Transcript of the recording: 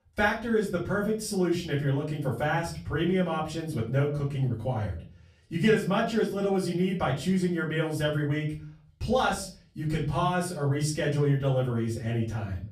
Factor is the perfect solution if you're looking for fast, premium options with no cooking required. You get as much or as little as you need by choosing your meals every week. Plus, you can pause or reschedule your deliveries anytime.